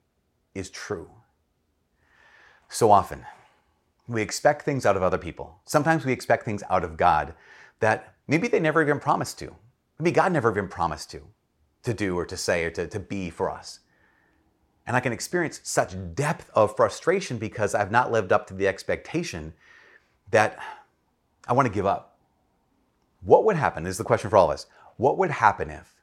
is true. So often we expect things out of other people. Sometimes we expect things out of God that maybe they never even promised to. Maybe God never even promised to, to do, or to say, or to, to be for us. And I can experience such depth of frustration because I've not lived up to the expectation that I want to give up. What would happen? This is the question for all of us. What would happen if?